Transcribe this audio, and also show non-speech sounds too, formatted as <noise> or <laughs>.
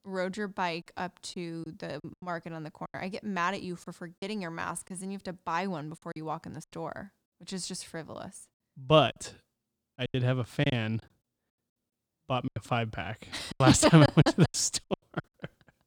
rode your bike up to the market on the corner. I get mad at you for forgetting your mask cuz then you have to buy one before you walk in the store, which is just frivolous. But I did have a fan bought me a five pack the last time <laughs> I went to the store. <laughs>